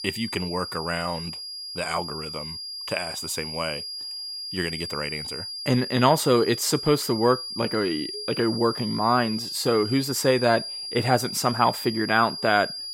if you can work around the algorithm to ask the same way you're going to get the right answer. And and also it's supposed to work like a, like a working mind so who's to say that it hasn't somehow figured out that